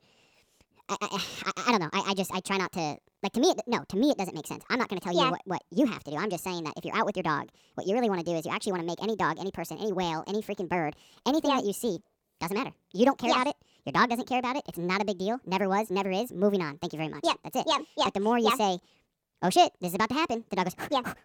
I I, I, I don't know. I, I just I try not to like to me it, no, to me it doesn't make sense. I'm not gonna tell you yeah. what, what you have to do. I'm just saying that if you're out with your dog, what you really wanna do is you actually wanna make any dog, any person, any whale, any freaking bird, anything yeah. that you see doesn't matter. You don't care yes. about it. Your dog doesn't care about it. It's not a big deal. Never was. Never is. Moving on. Thank you very much. Yeah. That's it. Yeah. Yeah. But the more you yeah. say, "Oh shit, this is about to happen," the dog goes. Whoo, yeah.